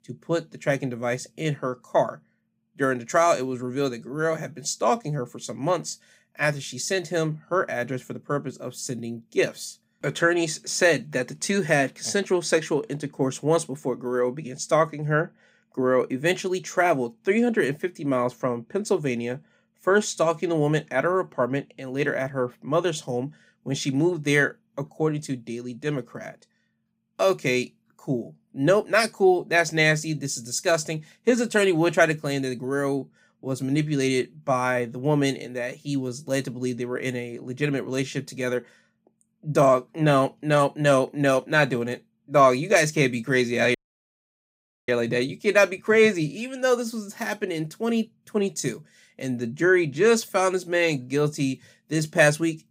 to put the tracking device in her car. During the trial, it was revealed that Guerrero had been stalking her for some months after she sent him her address for the purpose of sending gifts. Attorneys said that the two had consensual sexual intercourse once before Guerrero began stalking her. Guerrero eventually traveled 350 miles from Pennsylvania. First, stalking the woman at her apartment, and later at her mother's home when she moved there, according to Daily Democrat. Okay, cool. Nope, not cool. That's nasty. This is disgusting. His attorney would try to claim that the girl was manipulated by the woman and that he was led to believe they were in a legitimate relationship together. Dog, no, no, no, nope, not doing it. Dog, you guys can't be crazy out here like that. You cannot be crazy, even though this was happening in 2022. And the jury just found this man guilty this past week.